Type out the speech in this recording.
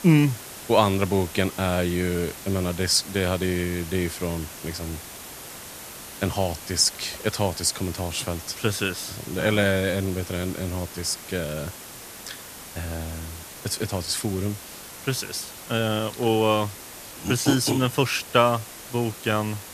mm. Och andra boken är ju, jag menar, det, det, hade ju det är från liksom, en hatisk, ett hatiskt kommentarsfält. Precis. Eller en, en, en hatisk eh, ett, ett hatiskt forum. Precis. Eh, och precis som den första Boken...